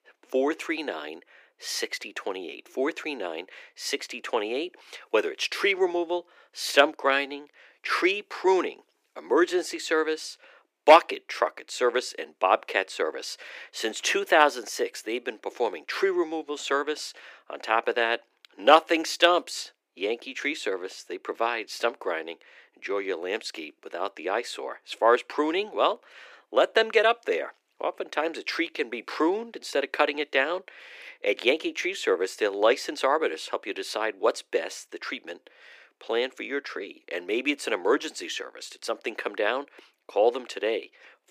439 6028, 439 6028, whether it's tree removal, stump grinding, tree pruning, emergency service, bucket truck service, and bobcat service. Since 2006, they've been performing tree removal service. On top of that, nothing stumps. Yankee Tree Service, they provide stump grinding. Enjoy your landscape without the eyesore. As far as pruning, well, let them get up there. Oftentimes, a tree can be pruned instead of cutting it down. At Yankee Tree Service, their licensed arbiters help you decide what's best, the treatment plan for your tree. And maybe it's an emergency service. Did something come down? Call them today,